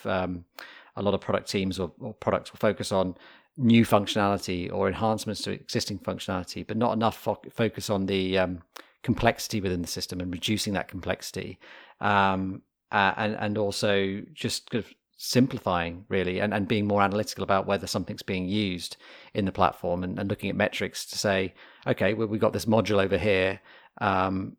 um, a lot of product teams or, or products will focus on New functionality or enhancements to existing functionality, but not enough fo- focus on the um, complexity within the system and reducing that complexity, um, uh, and and also just kind of simplifying really, and and being more analytical about whether something's being used in the platform and, and looking at metrics to say, okay, well, we've got this module over here, um,